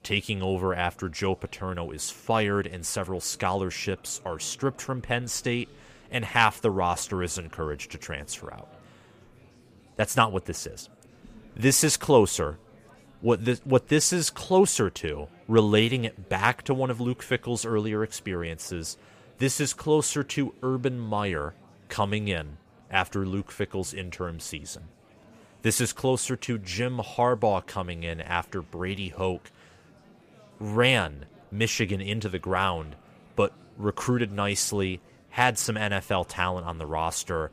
taking over after Joe Paterno is fired and several scholarships are stripped from Penn State. And half the roster is encouraged to transfer out. That's not what this is. This is closer. What this, what this is closer to, relating it back to one of Luke Fickle's earlier experiences, this is closer to Urban Meyer coming in after Luke Fickle's interim season. This is closer to Jim Harbaugh coming in after Brady Hoke ran Michigan into the ground, but recruited nicely had some nfl talent on the roster